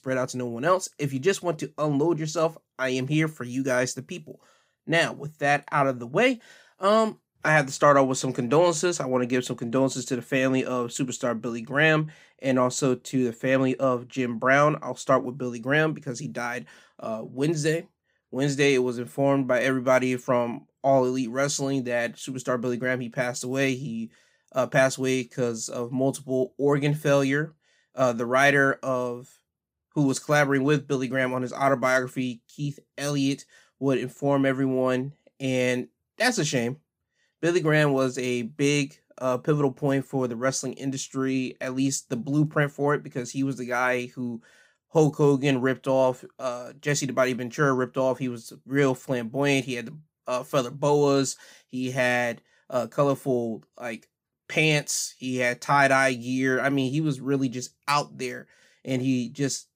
out to no one else if you just want to unload yourself i am here for you guys the people now with that out of the way um i have to start off with some condolences i want to give some condolences to the family of superstar billy graham and also to the family of jim brown i'll start with billy graham because he died uh, wednesday wednesday it was informed by everybody from all elite wrestling that superstar billy graham he passed away he uh, passed away because of multiple organ failure uh, the writer of who was collaborating with billy graham on his autobiography keith elliott would inform everyone and that's a shame Billy Graham was a big, uh, pivotal point for the wrestling industry, at least the blueprint for it, because he was the guy who Hulk Hogan ripped off, uh, Jesse the Body Ventura ripped off. He was real flamboyant. He had the uh, feather boas. He had uh, colorful like pants. He had tie-dye gear. I mean, he was really just out there, and he just